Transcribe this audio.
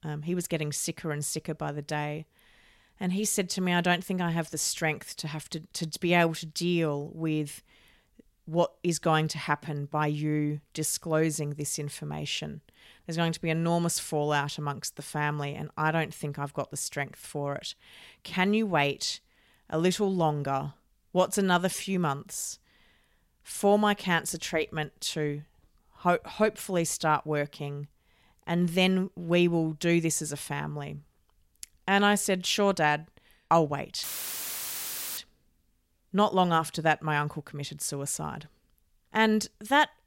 he was getting sicker and sicker by the day and he said to me, "I don't think I have the strength to, have to to be able to deal with what is going to happen by you disclosing this information. There's going to be enormous fallout amongst the family, and I don't think I've got the strength for it. Can you wait a little longer? What's another few months for my cancer treatment to ho- hopefully start working, and then we will do this as a family?" And I said, sure, Dad, I'll wait. Not long after that, my uncle committed suicide. And that